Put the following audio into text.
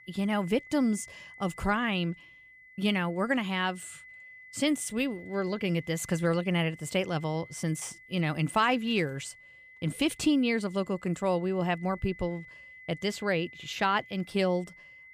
you know, victims of crime. You know, we're going to have since we were looking at this because we are looking at it at the state level. Since you know, in five years, in 15 years of local control, we will have more people. At this rate, shot and killed